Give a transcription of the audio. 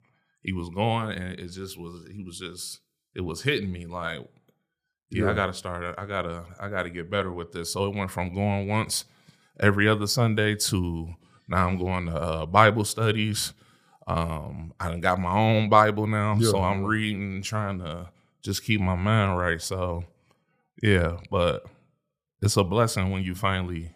He was gone and it just was he was just it was hitting me like yeah. yeah, I gotta start. I gotta. I gotta get better with this. So it went from going once every other Sunday to now I'm going to uh, Bible studies. Um, I got my own Bible now, yeah. so I'm reading, and trying to just keep my mind right. So yeah, but it's a blessing when you finally